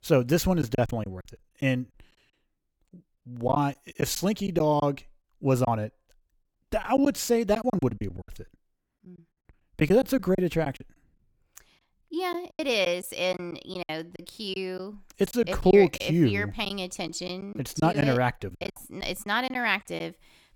so this one is definitely worth it. and why, if slinky dog, was on it, I would say that one would be worth it because that's a great attraction. Yeah, it is, and you know the queue. It's a if cool you're, queue. If you're paying attention, it's not interactive. It, though. It's it's not interactive,